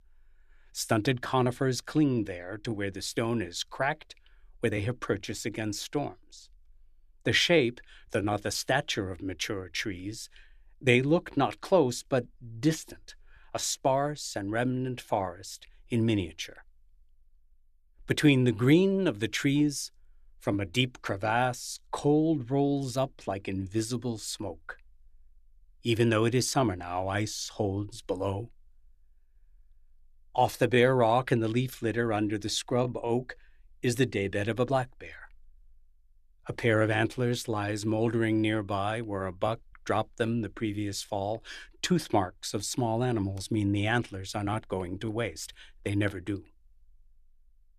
Stunted conifers cling there to where the stone is cracked, where they have purchase against storms. The shape, though not the stature of mature trees, they look not close but distant, a sparse and remnant forest in miniature. Between the green of the trees, from a deep crevasse, cold rolls up like invisible smoke. Even though it is summer now, ice holds below. Off the bare rock and the leaf litter under the scrub oak is the daybed of a black bear. A pair of antlers lies moldering nearby where a buck dropped them the previous fall. Tooth marks of small animals mean the antlers are not going to waste. They never do.